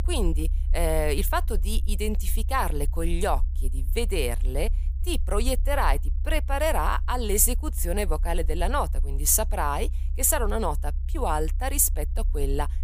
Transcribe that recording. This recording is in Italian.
quindi eh, il fatto di identificarle con gli occhi e di vederle ti proietterà e ti preparerà all'esecuzione vocale della nota, quindi saprai che sarà una nota più alta rispetto a quella